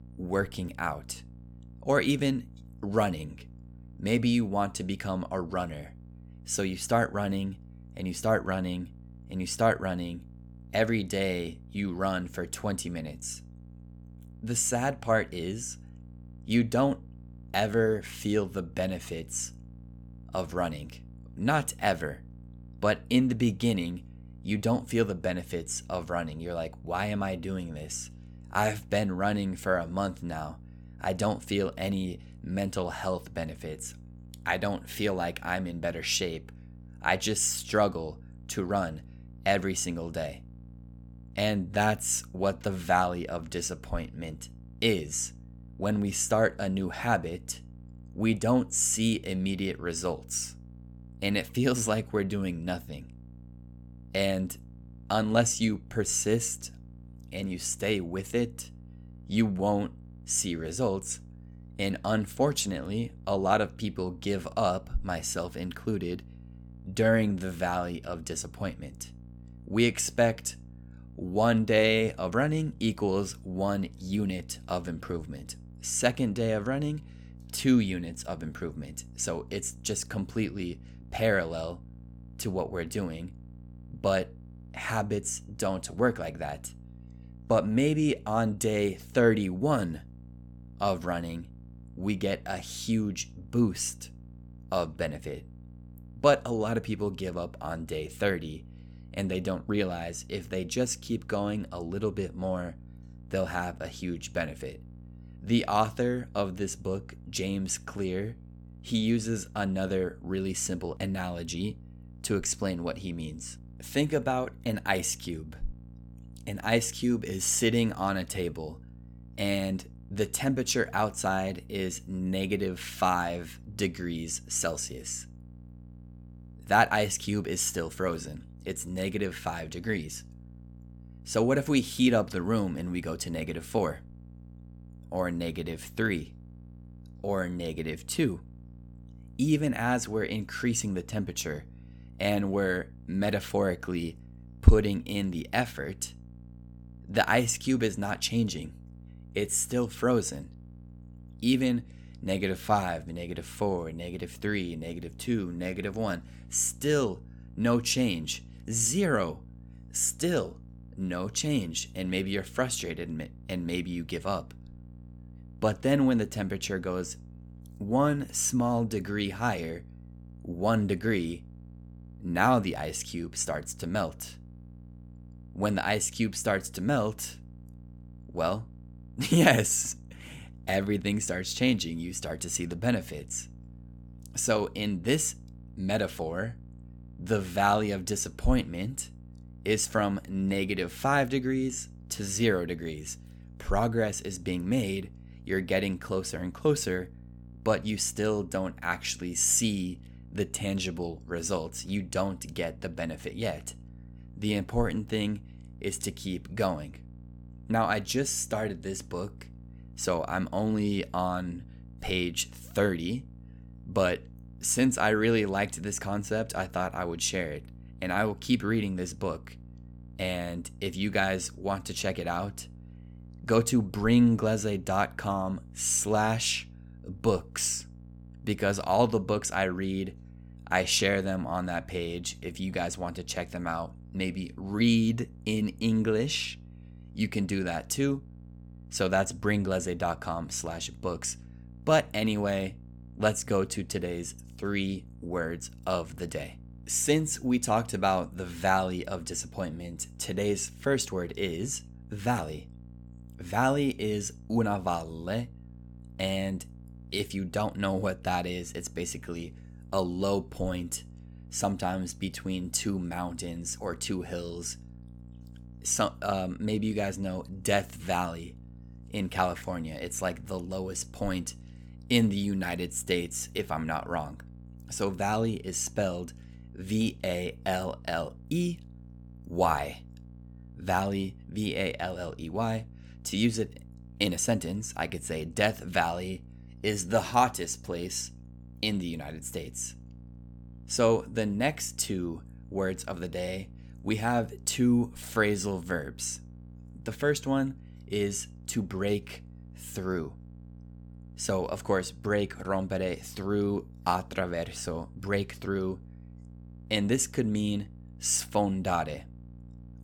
working out or even running, maybe you want to become a runner. So, you start running and you start running and you start running. Every day, you run for 20 minutes. The sad part is, you don't ever feel the benefits of running. Not ever, but in the beginning, you don't feel the benefits of running. You're like, why am I doing this? I've been running for a month now. I don't feel any mental health benefits. I don't feel like I'm in better shape. I just struggle to run every single day. And that's what the valley of disappointment is. When we start a new habit, we don't see immediate results. And it feels like we're doing nothing. And unless you persist and you stay with it, you won't see results. And unfortunately, a lot of people give up, myself included, during the valley of disappointment. We expect one day of running equals one unit of improvement. Second day of running, two units of improvement. So it's just completely parallel to what we're doing. But habits don't work like that. But maybe on day 31 of running, we get a huge boost of benefit. But a lot of people give up on day 30 and they don't realize if they just keep going a little bit more, they'll have a huge benefit. The author of this book, James Clear, he uses another really simple analogy to explain what he means. Think about an ice cube. An ice cube is sitting on a table and the temperature outside is -5 degrees Celsius. That ice cube is still frozen. It's -5 degrees. So what if we heat up the room and we go to -4? Or negative three, or negative two. Even as we're increasing the temperature and we're metaphorically putting in the effort, the ice cube is not changing. It's still frozen. Even negative five, negative four, negative three, negative two, negative one, still no change. Zero, still no change. And maybe you're frustrated and maybe you give up. But then, when the temperature goes one small degree higher, one degree, now the ice cube starts to melt. When the ice cube starts to melt, well, yes, everything starts changing. You start to see the benefits. So, in this metaphor, the valley of disappointment is from negative five degrees to zero degrees. Progress is being made. You're getting closer and closer, but you still don't actually see the tangible results. You don't get the benefit yet. The important thing is to keep going. Now, I just started this book, so I'm only on page 30, but since I really liked this concept, I thought I would share it and I will keep reading this book. And if you guys want to check it out, go to bringglaze.com slash books because all the books i read i share them on that page if you guys want to check them out maybe read in english you can do that too so that's bringglaze.com slash books but anyway let's go to today's three words of the day since we talked about the valley of disappointment today's first word is valley valley is una valle and if you don't know what that is it's basically a low point sometimes between two mountains or two hills so um, maybe you guys know death valley in california it's like the lowest point in the united states if i'm not wrong so valley is spelled v-a-l-l-e-y valley v-a-l-l-e-y to use it in a sentence, I could say Death Valley is the hottest place in the United States. So, the next two words of the day, we have two phrasal verbs. The first one is to break through. So, of course, break, rompere, through, attraverso, break through. And this could mean sfondare,